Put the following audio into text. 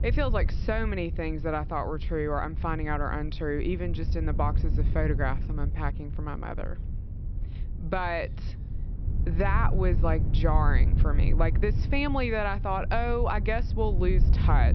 it feels like so many things that I thought were true or I'm finding out are untrue, even just in the boxes of photographs I'm unpacking for my mother. But that was like jarring for me. Like this family that I thought, oh, I guess we'll lose